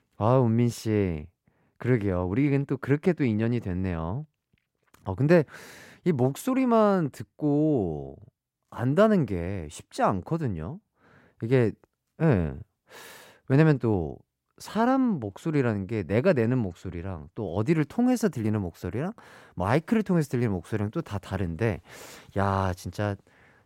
아, 운민씨. 그러게요. 우리에게는 또 그렇게 또 인연이 됐네요. 어, 근데 이 목소리만 듣고 안다는 게 쉽지 않거든요. 이게, 예. 왜냐면 또 사람 목소리라는 게 내가 내는 목소리랑 또 어디를 통해서 들리는 목소리랑 마이크를 통해서 들리는 목소리랑 또다 다른데, 야, 진짜